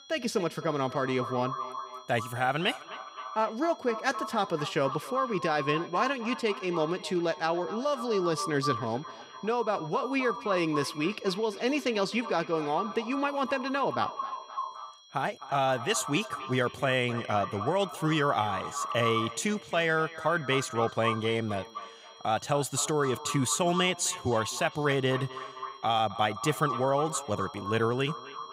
thank you so much for coming on Party of One. Thank you for having me. Uh, real quick, at the top of the show, before we dive in, why don't you take a moment to let our lovely listeners at home know about what we are playing this week, as well as anything else you've got going on that you might want them to know about? Hi. Uh, this week we are playing uh, The World Through Your Eyes, a two player card based role playing game that uh, tells the story of two soulmates who are separated uh, by different worlds, whether it be literally